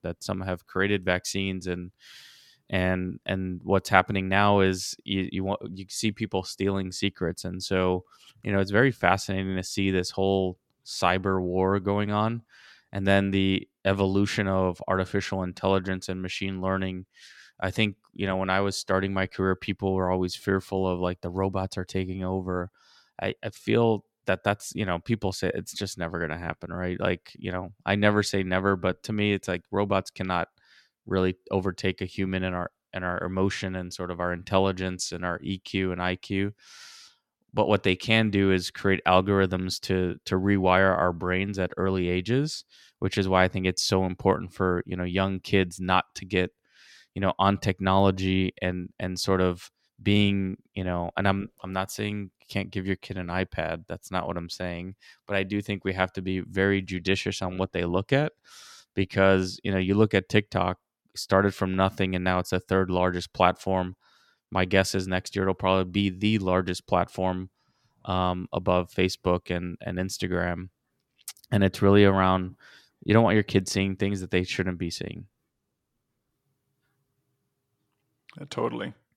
that some have created vaccines and and and what's happening now is you you, want, you see people stealing secrets and so you know it's very fascinating to see this whole cyber war going on and then the evolution of artificial intelligence and machine learning I think, you know, when I was starting my career, people were always fearful of like the robots are taking over. I, I feel that that's, you know, people say it's just never going to happen, right? Like, you know, I never say never, but to me it's like robots cannot really overtake a human in our in our emotion and sort of our intelligence and our EQ and IQ. But what they can do is create algorithms to to rewire our brains at early ages, which is why I think it's so important for, you know, young kids not to get you know, on technology and and sort of being, you know, and I'm I'm not saying you can't give your kid an iPad. That's not what I'm saying, but I do think we have to be very judicious on what they look at, because you know, you look at TikTok started from nothing and now it's the third largest platform. My guess is next year it'll probably be the largest platform um, above Facebook and and Instagram, and it's really around. You don't want your kids seeing things that they shouldn't be seeing. Yeah, totally.